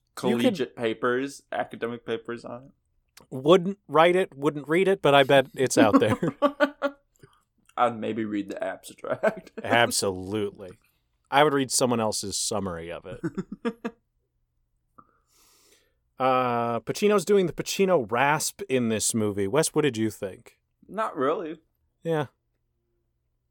collegiate can... papers, academic papers on it. Wouldn't write it, wouldn't read it, but I bet it's out there. I'd maybe read the abstract. Absolutely. I would read someone else's summary of it. uh, Pacino's doing the Pacino rasp in this movie. Wes, what did you think? Not really. Yeah.